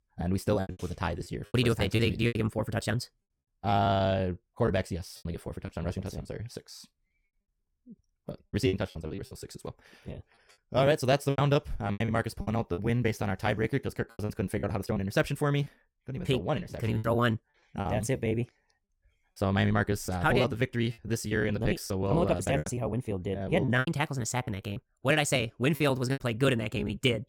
and we still ended up with a tie this year. For what the do first you do if they do they? Do you only give them four for touchdowns? Uh, quarterbacks, yes, only get four for touchdown. Rushing touchdowns are six, but receiving touchdowns, I believe, are still six as well. Yeah. All right, so that's the roundup. Uh, Miami Marcus pulling out the win based on our tiebreaker because Kirk Cousins couldn't figure out how to throw an interception for me. Couldn't even Pete, throw one interception. Couldn't even throw one. Um, that's it, baby. So Miami Marcus uh, pulled did, out the victory this year in the picks. Me, picks so we'll, I'm going to look uh, up the stats to see how Winfield did. Yeah, he we'll, had nine tackles and a sack in that game. What did I say? Winfield was going to play good in that game, and he did.